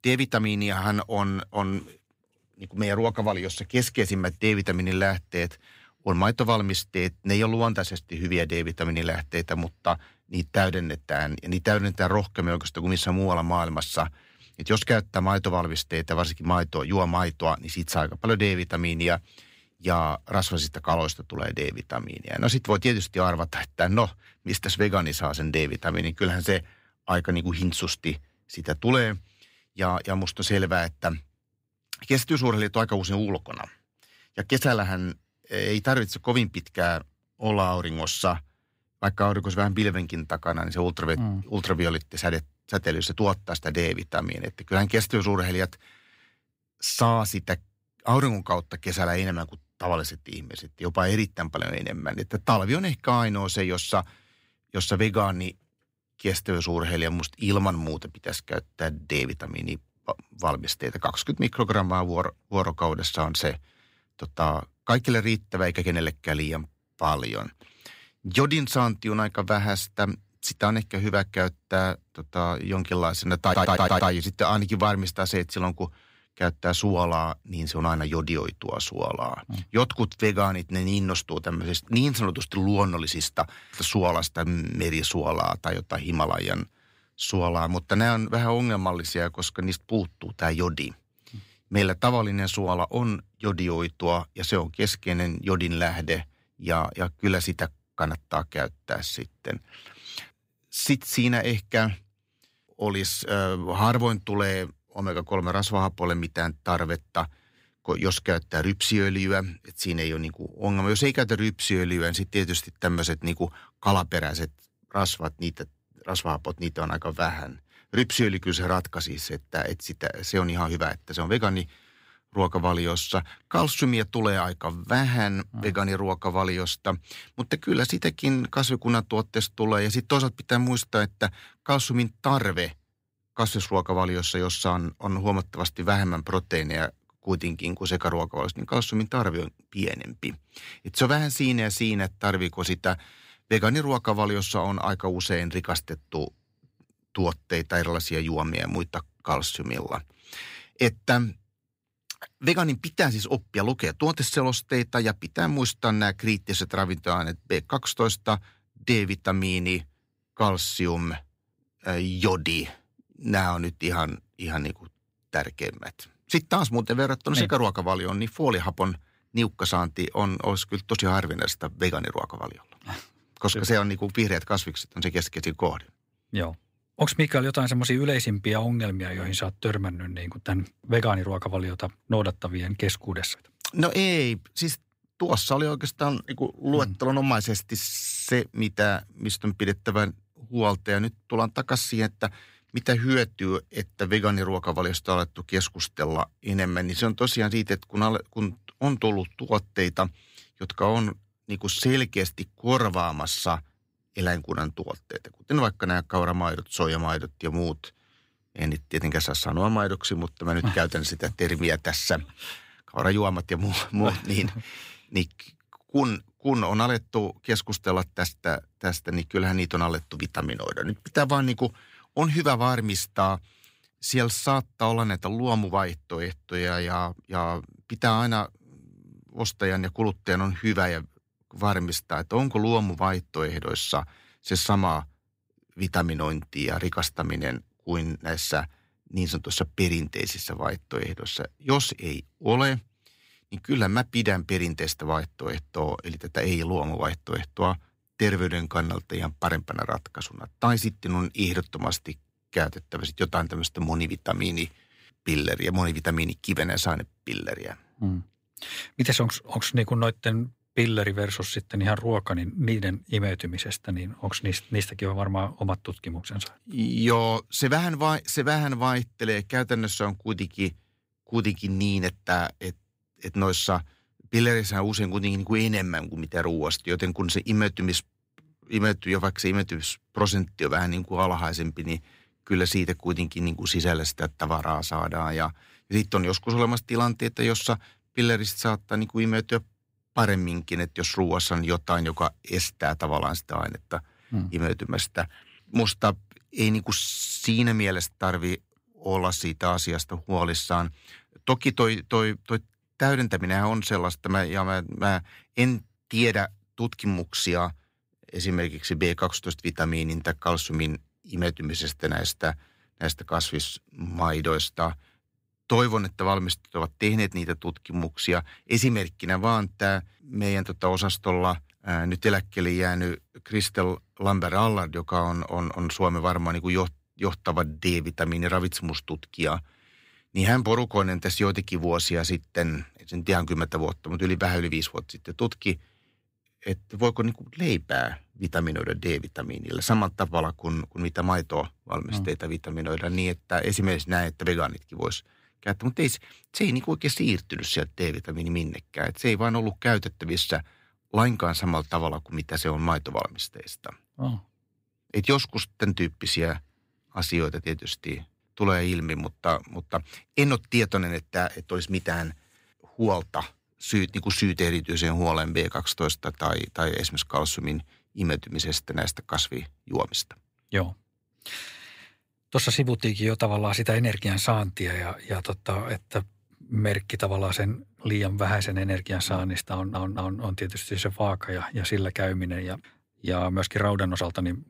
D-vitamiiniahan on, on niin kuin meidän ruokavaliossa keskeisimmät D-vitamiinin lähteet. On maitovalmisteet. Ne ei ole luontaisesti hyviä D-vitamiinin mutta niitä täydennetään ja niitä rohkeammin oikeastaan kuin missä muualla maailmassa. Et jos käyttää maitovalmisteita, varsinkin maitoa, juo maitoa, niin siitä saa aika paljon D-vitamiinia. Ja rasvaisista kaloista tulee D-vitamiinia. No sitten voi tietysti arvata, että no, mistäs vegani saa sen D-vitamiinin. Kyllähän se aika niin kuin hintsusti sitä tulee. Ja, ja musta on selvää, että kestävyysurheilijat on aika usein ulkona. Ja kesällähän ei tarvitse kovin pitkää olla auringossa. Vaikka aurinko on vähän pilvenkin takana, niin se ultravi- mm. ultravioletti se säde- tuottaa sitä D-vitamiinia. Että kyllähän kestysurheilijat saa sitä auringon kautta kesällä enemmän kuin tavalliset ihmiset, jopa erittäin paljon enemmän. Että talvi on ehkä ainoa se, jossa, jossa vegaani, kestävyysurheilija musta ilman muuta pitäisi käyttää D-vitamiinivalmisteita. 20 mikrogrammaa vuorokaudessa on se tota, kaikille riittävä, – eikä kenellekään liian paljon. Jodin saanti on aika vähäistä. Sitä on ehkä hyvä käyttää tota, jonkinlaisena. Tai sitten ainakin varmistaa se, että silloin kun – käyttää suolaa, niin se on aina jodioitua suolaa. Mm. Jotkut vegaanit, ne innostuu tämmöisestä niin sanotusti luonnollisista suolasta, merisuolaa tai jotain himalajan suolaa, mutta nämä on vähän ongelmallisia, koska niistä puuttuu tämä jodi. Mm. Meillä tavallinen suola on jodioitua, ja se on keskeinen jodin lähde, ja, ja kyllä sitä kannattaa käyttää sitten. Sitten siinä ehkä olisi, ö, harvoin tulee, omega 3 rasvahapolle mitään tarvetta, jos käyttää rypsiöljyä, että siinä ei ole niinku ongelma. Jos ei käytä rypsiöljyä, niin sitten tietysti tämmöiset niinku kalaperäiset rasvat, niitä, rasvahapot, niitä on aika vähän. Rypsiöljy kyllä se ratkaisi, että, että sitä, se on ihan hyvä, että se on veganiruokavaliossa. Kalsiumia tulee aika vähän hmm. veganiruokavaliosta, mutta kyllä sitäkin kasvikunnan tuotteesta tulee. Ja sitten toisaalta pitää muistaa, että kalsiumin tarve... Kasvisruokavaliossa, jossa on, on huomattavasti vähemmän proteiineja kuitenkin kuin sekä niin kalsiumin tarvi on pienempi. Et se on vähän siinä ja siinä, että tarviiko sitä. Vegaanin on aika usein rikastettu tuotteita, erilaisia juomia ja muita kalsiumilla. Että Vegaanin pitää siis oppia lukea tuoteselosteita ja pitää muistaa nämä kriittiset ravintoaineet B12, D-vitamiini, kalsium, äh, jodi nämä on nyt ihan, ihan niin kuin tärkeimmät. Sitten taas muuten verrattuna sekä ruokavalioon, niin fuolihapon niukkasaanti on, olisi kyllä tosi harvinaista vegaaniruokavaliolla. Eh, koska tyypä. se on niin kuin vihreät kasvikset on se keskeisin kohde. Joo. Onko Mikael jotain semmoisia yleisimpiä ongelmia, joihin sä oot törmännyt niin kuin tämän vegaaniruokavaliota noudattavien keskuudessa? No ei. Siis tuossa oli oikeastaan niin luettelonomaisesti mm. se, mitä, mistä on pidettävän huolta. Ja nyt tullaan takaisin että mitä hyötyy, että veganiruokavaliosta on alettu keskustella enemmän, niin se on tosiaan siitä, että kun on tullut tuotteita, jotka on selkeästi korvaamassa eläinkunnan tuotteita, kuten vaikka nämä kauramaidot, sojamaidot ja muut, en nyt tietenkään saa sanoa maidoksi, mutta mä nyt käytän sitä termiä tässä, kaurajuomat ja muut, muu, niin, niin kun, kun on alettu keskustella tästä, tästä, niin kyllähän niitä on alettu vitaminoida, nyt pitää vaan niin kuin on hyvä varmistaa, siellä saattaa olla näitä luomuvaihtoehtoja ja, ja pitää aina ostajan ja kuluttajan on hyvä ja varmistaa, että onko luomuvaihtoehdoissa se sama vitaminointi ja rikastaminen kuin näissä niin sanotuissa perinteisissä vaihtoehdoissa. Jos ei ole, niin kyllä mä pidän perinteistä vaihtoehtoa, eli tätä ei-luomuvaihtoehtoa terveyden kannalta ihan parempana ratkaisuna. Tai sitten on ehdottomasti käytettävä jotain tämmöistä monivitamiinipilleriä, monivitamiini ja sainepilleriä. se hmm. Mites onko niinku noiden pilleri versus sitten ihan ruoka, niin niiden imeytymisestä, niin onko niistä, niistäkin on varmaan omat tutkimuksensa? Joo, se vähän, vai, se vähän vaihtelee. Käytännössä on kuitenkin, kuitenkin niin, että et, et noissa – Pillerissä on usein kuitenkin enemmän kuin mitä ruoasta, joten kun se, imeytymis, imeyty, jo vaikka se imeytymisprosentti on vähän niin kuin alhaisempi, niin kyllä siitä kuitenkin niin kuin sisällä sitä tavaraa saadaan. Ja, ja Sitten on joskus olemassa tilanteita, jossa pilleristä saattaa niin kuin imeytyä paremminkin, että jos ruoassa on jotain, joka estää tavallaan sitä ainetta hmm. imeytymästä. Minusta ei niin kuin siinä mielessä tarvi olla siitä asiasta huolissaan. Toki toi, toi, toi Täydentäminen on sellaista, ja mä, mä en tiedä tutkimuksia esimerkiksi B12-vitamiinin tai kalsiumin imetymisestä näistä, näistä kasvismaidoista. Toivon, että valmistajat ovat tehneet niitä tutkimuksia. Esimerkkinä vaan tämä meidän tota, osastolla ää, nyt eläkkeelle jäänyt Kristel Lambert allard joka on, on, on Suomen varmaan niin johtava d ravitsemustutkija. Niin hän porukoinen tässä joitakin vuosia sitten, sen kymmentä vuotta, mutta yli vähän yli viisi vuotta sitten tutki, että voiko niin kuin leipää vitaminoida D-vitamiinilla samalla tavalla kuin, kuin mitä maitoa valmisteita oh. vitaminoida, niin että esimerkiksi näin, että veganitkin voisivat käyttää, mutta ei, se ei niin oikein siirtynyt sieltä D-vitamiin minnekään. Että se ei vain ollut käytettävissä lainkaan samalla tavalla kuin mitä se on maitovalmisteista. Oh. Et joskus tämän tyyppisiä asioita tietysti tulee ilmi, mutta, mutta en ole tietoinen, että, että olisi mitään huolta, syyt, niin kuin syyt, erityiseen huoleen B12 tai, tai esimerkiksi kalsumin imetymisestä näistä kasvijuomista. Joo. Tuossa sivutiinkin jo tavallaan sitä energiansaantia ja, ja totta, että merkki tavallaan sen liian vähäisen energian saannista on, on tietysti se vaaka ja, ja sillä käyminen. Ja ja myöskin raudan osalta niin,